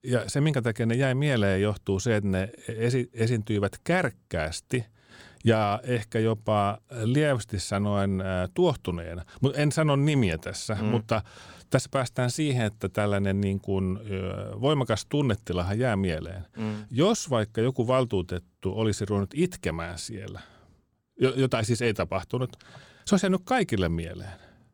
ja se minkä takia ne jäi mieleen johtuu se, että ne esiintyivät esi- esi- kärkkäästi ja ehkä jopa lievästi sanoen ö, tuohtuneena. Mut en sano nimiä tässä, mm. mutta. Tässä päästään siihen, että tällainen niin kuin voimakas tunnetilahan jää mieleen. Mm. Jos vaikka joku valtuutettu olisi ruvennut itkemään siellä, jotain siis ei tapahtunut, se olisi jäänyt kaikille mieleen.